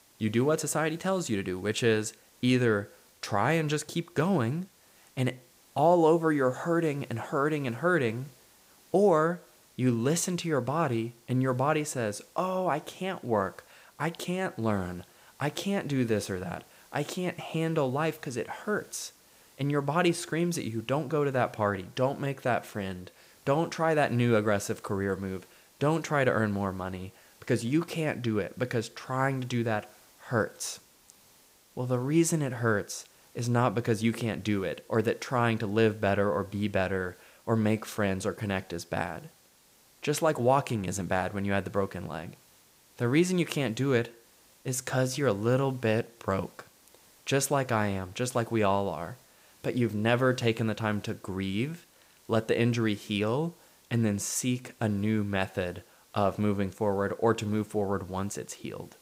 You do what society tells you to do, which is either try and just keep going and all over you're hurting and hurting and hurting, or you listen to your body, and your body says, Oh, I can't work. I can't learn. I can't do this or that. I can't handle life because it hurts. And your body screams at you, Don't go to that party. Don't make that friend. Don't try that new aggressive career move. Don't try to earn more money because you can't do it because trying to do that hurts. Well, the reason it hurts is not because you can't do it or that trying to live better or be better or make friends or connect is bad. Just like walking isn't bad when you had the broken leg. The reason you can't do it is because you're a little bit broke, just like I am, just like we all are. But you've never taken the time to grieve, let the injury heal, and then seek a new method of moving forward or to move forward once it's healed.